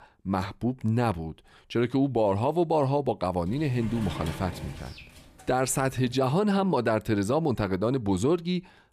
محبوب نبود چرا که او بارها و بارها با قوانین هندو مخالفت میکرد در سطح جهان هم مادر ترزا منتقدان بزرگی